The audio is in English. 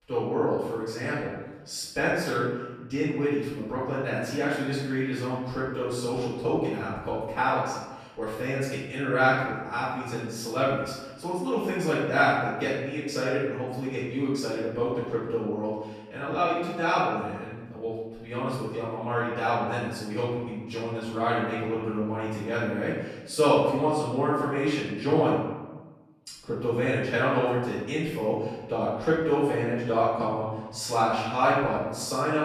world, for example. Spencer Dinwiddie from the Brooklyn Nets, he actually just created his own crypto social token app called galaxy where fans can interact with athletes and celebrities. So it's little things like that that get me excited and hopefully get you excited about the crypto world and allow you to dabble in it. And, well, to be honest with you, I'm, I'm already dabbled in it, so we hope we can join this ride and make a little bit of money together, eh? So if you want some more information, join. Crypto Vantage. Head on over to info.cryptovantage.com/slash high button. Sign